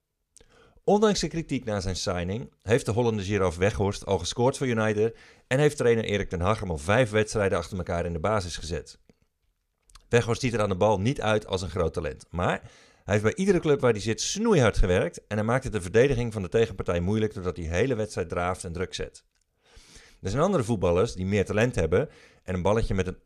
Ondanks de kritiek na zijn signing heeft de Hollande giraf Weghorst al gescoord voor United en heeft trainer Erik Ten Hag hem al vijf wedstrijden achter elkaar in de basis gezet. Weghorst ziet er aan de bal niet uit als een groot talent, maar hij heeft bij iedere club waar hij zit snoeihard gewerkt en hij maakt het de verdediging van de tegenpartij moeilijk doordat hij de hele wedstrijd draaft en druk zet. Er zijn andere voetballers die meer talent hebben en een balletje met een